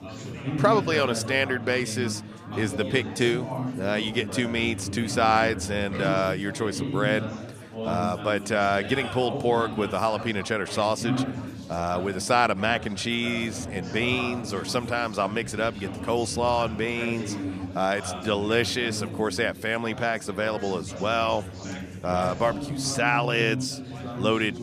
probably on a standard basis is the pick two. Uh, you get two meats, two sides, and uh, your choice of bread. Uh, but uh, getting pulled pork with a jalapeno cheddar sausage. Uh, with a side of mac and cheese and beans, or sometimes I'll mix it up and get the coleslaw and beans. Uh, it's delicious. Of course, they have family packs available as well. Uh, barbecue salads, loaded